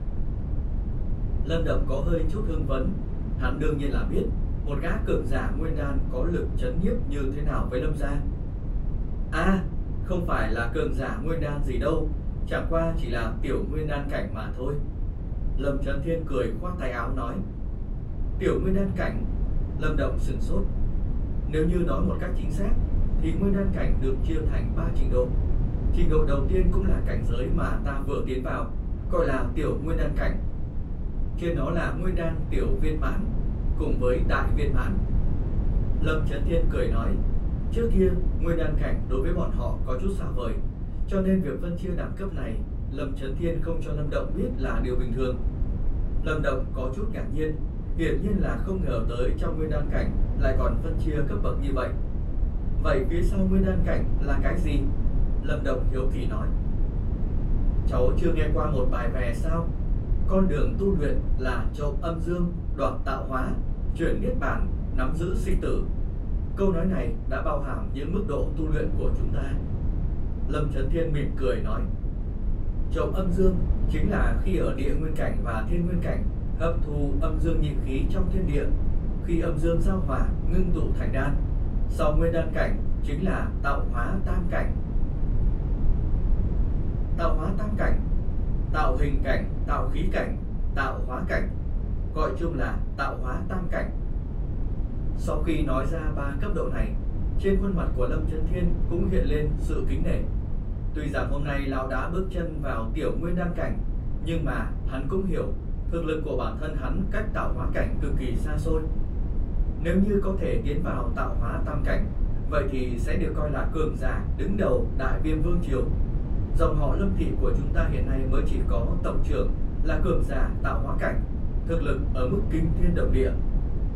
Lâm Động có hơi chút hưng phấn, hắn đương nhiên là biết một gã cường giả Nguyên Đan có lực chấn nhiếp như thế nào với Lâm gia. A, à, không phải là cường giả Nguyên Đan gì đâu, chẳng qua chỉ là tiểu Nguyên Đan cảnh mà thôi. Lâm Trấn Thiên cười khoát tay áo nói Tiểu nguyên đan cảnh Lâm Động sửng sốt Nếu như nói một cách chính xác Thì nguyên đan cảnh được chia thành 3 trình độ Trình độ đầu tiên cũng là cảnh giới Mà ta vừa tiến vào Gọi là tiểu nguyên đan cảnh Trên nó là nguyên đan tiểu viên mãn Cùng với đại viên mãn Lâm Trấn Thiên cười nói Trước kia nguyên đan cảnh đối với bọn họ Có chút xa vời Cho nên việc phân chia đẳng cấp này Lâm Trấn Thiên không cho Lâm Động biết là điều bình thường Lâm Động có chút ngạc nhiên, hiển nhiên là không ngờ tới trong nguyên đan cảnh lại còn phân chia cấp bậc như vậy. Vậy phía sau nguyên đan cảnh là cái gì? Lâm Động hiếu kỳ nói. Cháu chưa nghe qua một bài về sao? Con đường tu luyện là trộm âm dương, đoạt tạo hóa, chuyển niết bàn, nắm giữ sinh tử. Câu nói này đã bao hàm những mức độ tu luyện của chúng ta. Lâm Trấn Thiên mỉm cười nói. Trộm âm dương chính là khi ở địa nguyên cảnh và thiên nguyên cảnh hấp thu âm dương nhị khí trong thiên địa, khi âm dương giao hòa ngưng tụ thành đan, sau nguyên đan cảnh chính là tạo hóa tam cảnh. Tạo hóa tam cảnh, tạo hình cảnh, tạo khí cảnh, tạo hóa cảnh, gọi chung là tạo hóa tam cảnh. Sau khi nói ra ba cấp độ này, trên khuôn mặt của Lâm Trấn Thiên cũng hiện lên sự kính nể. Tuy rằng hôm nay lão đã bước chân vào tiểu nguyên đan cảnh, nhưng mà hắn cũng hiểu thực lực của bản thân hắn cách tạo hóa cảnh cực kỳ xa xôi. Nếu như có thể tiến vào tạo hóa tam cảnh, vậy thì sẽ được coi là cường giả đứng đầu đại viêm vương triều. Dòng họ lâm thị của chúng ta hiện nay mới chỉ có tộc trưởng là cường giả tạo hóa cảnh, thực lực ở mức kinh thiên động địa.